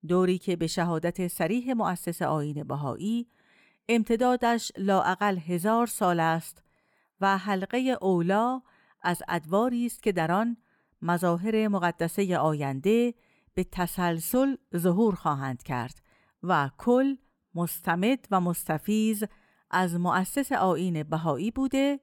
دوری که به شهادت سریح مؤسس آین بهایی امتدادش لاعقل هزار سال است و حلقه اولا از ادواری است که در آن مظاهر مقدسه آینده به تسلسل ظهور خواهند کرد و کل مستمد و مستفیز از مؤسس آین بهایی بوده